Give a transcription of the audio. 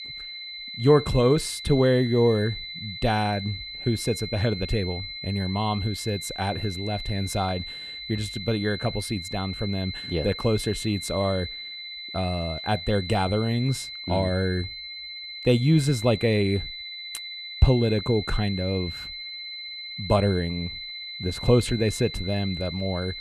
you're close to where your dad who sits at the head of the table and your mom who sits at his left hand side you're just but you're a couple seats down from them. Yeah. The closer seats are uh at their gatherings mm. are they use as like a political kind of buttering. This closer they sit to them, the more